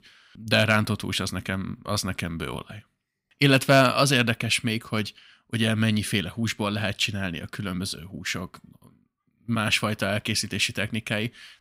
de rántott hús az nekem, az nekem bőolaj. Illetve az érdekes még, hogy ugye mennyiféle húsból lehet csinálni a különböző húsok, másfajta elkészítési technikái.